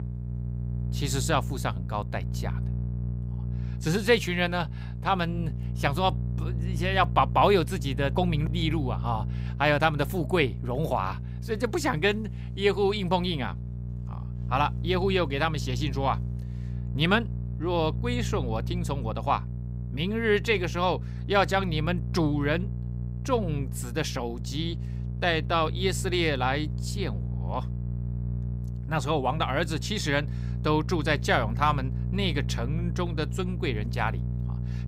，其实是要付上很高代价的。只是这群人呢，他们想说先要保保有自己的功名利禄啊哈，还有他们的富贵荣华，所以就不想跟耶稣硬碰硬啊啊。好了，耶稣又给他们写信说啊，你们若归顺我，听从我的话。明日这个时候，要将你们主人仲子的首级带到耶色列来见我。那时候，王的儿子七十人都住在教养他们那个城中的尊贵人家里啊